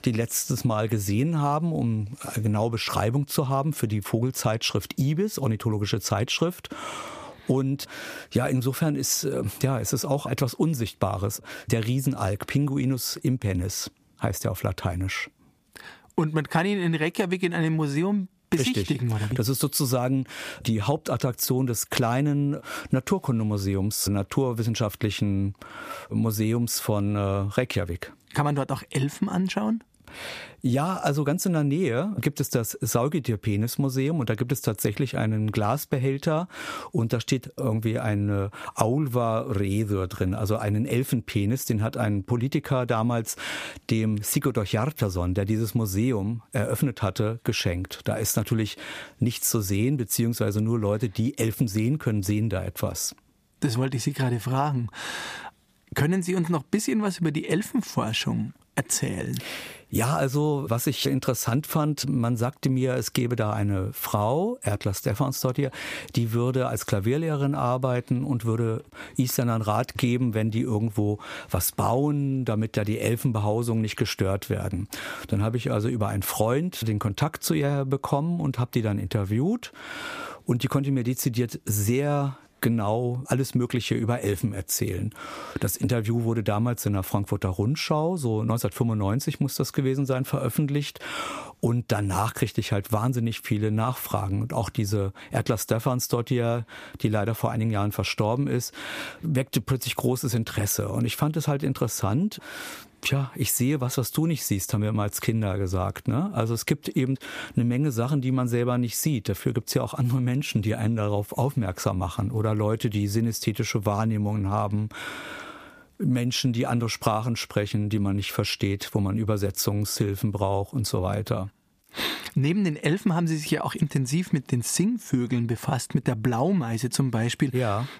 die letztes Mal gesehen haben, um eine genaue Beschreibung zu haben für die Vogelzeitschrift Ibis, Ornithologische Zeitschrift. Und ja, insofern ist ja es ist auch etwas Unsichtbares. Der Riesenalk, Pinguinus impennis, heißt er ja auf Lateinisch. Und man kann ihn in Reykjavik in einem Museum besichtigen. Oder? Das ist sozusagen die Hauptattraktion des kleinen Naturkundemuseums, naturwissenschaftlichen Museums von Reykjavik. Kann man dort auch Elfen anschauen? Ja, also ganz in der Nähe gibt es das Saugetierpenismuseum museum und da gibt es tatsächlich einen Glasbehälter und da steht irgendwie ein Aulva-Resor drin, also einen Elfenpenis. Den hat ein Politiker damals dem Sigurd Jartason, der dieses Museum eröffnet hatte, geschenkt. Da ist natürlich nichts zu sehen, beziehungsweise nur Leute, die Elfen sehen können, sehen da etwas. Das wollte ich Sie gerade fragen. Können Sie uns noch ein bisschen was über die Elfenforschung erzählen? Ja, also, was ich interessant fand, man sagte mir, es gäbe da eine Frau, Erdler Stephans dort hier, die würde als Klavierlehrerin arbeiten und würde Eastern dann an Rat geben, wenn die irgendwo was bauen, damit da die Elfenbehausung nicht gestört werden. Dann habe ich also über einen Freund den Kontakt zu ihr bekommen und habe die dann interviewt. Und die konnte mir dezidiert sehr genau alles Mögliche über Elfen erzählen. Das Interview wurde damals in der Frankfurter Rundschau, so 1995 muss das gewesen sein, veröffentlicht. Und danach kriegte ich halt wahnsinnig viele Nachfragen. Und auch diese Erdler stefans dort, die die leider vor einigen Jahren verstorben ist, weckte plötzlich großes Interesse. Und ich fand es halt interessant. Ja, ich sehe was, was du nicht siehst, haben wir immer als Kinder gesagt. Ne? Also es gibt eben eine Menge Sachen, die man selber nicht sieht. Dafür gibt es ja auch andere Menschen, die einen darauf aufmerksam machen. Oder Leute, die synästhetische Wahrnehmungen haben. Menschen, die andere Sprachen sprechen, die man nicht versteht, wo man Übersetzungshilfen braucht und so weiter. Neben den Elfen haben Sie sich ja auch intensiv mit den Singvögeln befasst, mit der Blaumeise zum Beispiel, ja.